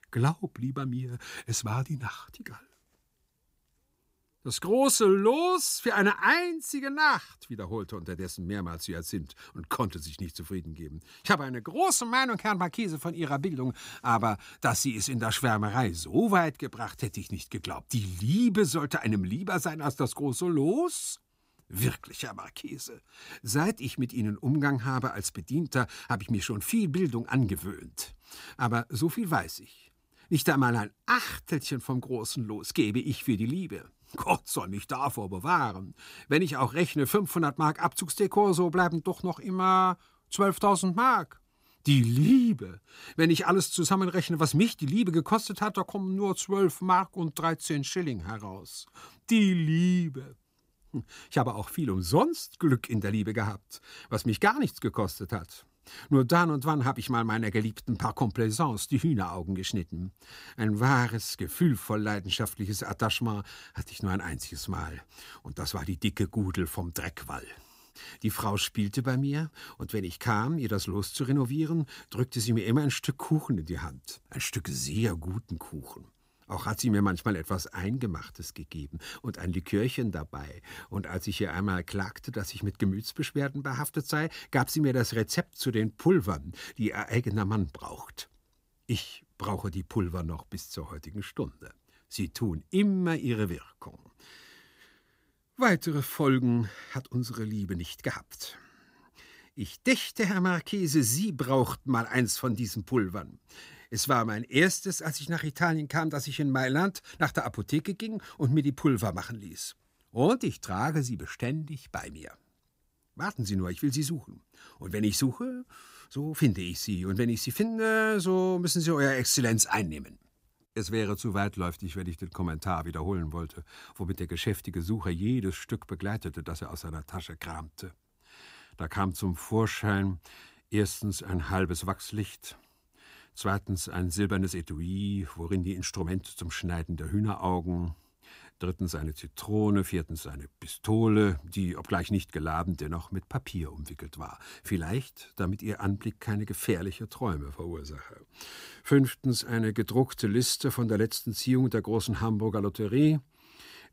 Glaub lieber mir, es war die Nachtigall. Das große Los für eine einzige Nacht, wiederholte unterdessen mehrmals erzählt, und konnte sich nicht zufrieden geben. Ich habe eine große Meinung, Herr Marchese, von Ihrer Bildung, aber dass Sie es in der Schwärmerei so weit gebracht, hätte ich nicht geglaubt. Die Liebe sollte einem lieber sein als das große Los. Wirklich, Herr Marchese. Seit ich mit Ihnen Umgang habe als Bedienter, habe ich mir schon viel Bildung angewöhnt. Aber so viel weiß ich. Nicht einmal ein Achtelchen vom Großen los gebe ich für die Liebe. Gott soll mich davor bewahren. Wenn ich auch rechne 500 Mark Abzugsdekor, so bleiben doch noch immer 12.000 Mark. Die Liebe. Wenn ich alles zusammenrechne, was mich die Liebe gekostet hat, da kommen nur 12 Mark und 13 Schilling heraus. Die Liebe. Ich habe auch viel umsonst Glück in der Liebe gehabt, was mich gar nichts gekostet hat. Nur dann und wann habe ich mal meiner Geliebten par Complaisance die Hühneraugen geschnitten. Ein wahres, gefühlvoll leidenschaftliches Attachement hatte ich nur ein einziges Mal. Und das war die dicke Gudel vom Dreckwall. Die Frau spielte bei mir, und wenn ich kam, ihr das Los zu renovieren, drückte sie mir immer ein Stück Kuchen in die Hand. Ein Stück sehr guten Kuchen. Auch hat sie mir manchmal etwas Eingemachtes gegeben und ein Likörchen dabei. Und als ich ihr einmal klagte, dass ich mit Gemütsbeschwerden behaftet sei, gab sie mir das Rezept zu den Pulvern, die ihr eigener Mann braucht. Ich brauche die Pulver noch bis zur heutigen Stunde. Sie tun immer ihre Wirkung. Weitere Folgen hat unsere Liebe nicht gehabt. Ich dächte, Herr marchese, Sie braucht mal eins von diesen Pulvern. Es war mein erstes, als ich nach Italien kam, dass ich in Mailand nach der Apotheke ging und mir die Pulver machen ließ. Und ich trage sie beständig bei mir. Warten Sie nur, ich will sie suchen. Und wenn ich suche, so finde ich sie. Und wenn ich sie finde, so müssen Sie Euer Exzellenz einnehmen. Es wäre zu weitläufig, wenn ich den Kommentar wiederholen wollte, womit der geschäftige Sucher jedes Stück begleitete, das er aus seiner Tasche kramte. Da kam zum Vorschein erstens ein halbes Wachslicht, Zweitens ein silbernes Etui, worin die Instrumente zum Schneiden der Hühneraugen. Drittens eine Zitrone. Viertens eine Pistole, die obgleich nicht geladen, dennoch mit Papier umwickelt war. Vielleicht damit ihr Anblick keine gefährlichen Träume verursache. Fünftens eine gedruckte Liste von der letzten Ziehung der großen Hamburger Lotterie.